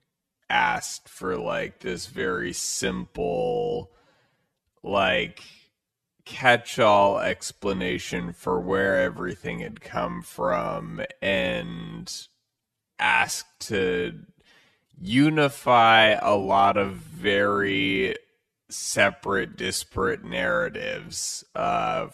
Asked for, like, this very simple, like, catch all explanation for where everything had come from, and asked to unify a lot of very separate, disparate narratives